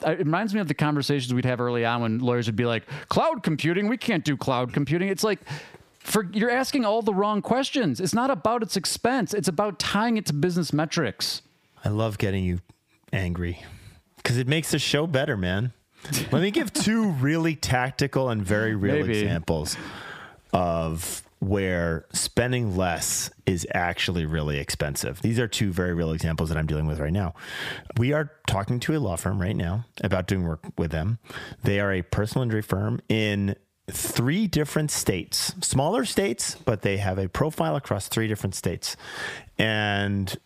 It reminds me of the conversations we'd have early on when lawyers would be like, "Cloud computing, we can't do cloud computing." It's like for you're asking all the wrong questions. It's not about its expense, it's about tying it to business metrics. I love getting you angry because it makes the show better, man. Let me give two really tactical and very real Maybe. examples of where spending less is actually really expensive. These are two very real examples that I'm dealing with right now. We are talking to a law firm right now about doing work with them. They are a personal injury firm in three different states, smaller states, but they have a profile across three different states. And